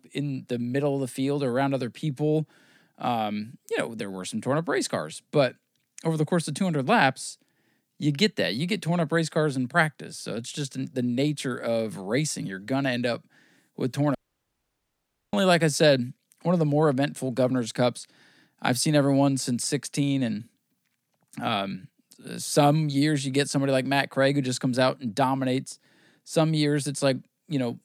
in the middle of the field or around other people. Um, you know, there were some torn-up race cars. But over the course of 200 laps, you get that. You get torn-up race cars in practice. So it's just the nature of racing. You're going to end up with torn-up definitely, like I said, one of the more eventful Governor's Cups. I've seen everyone since 16. And um, some years you get somebody like Matt Craig who just comes out and dominates. Some years it's like... You know,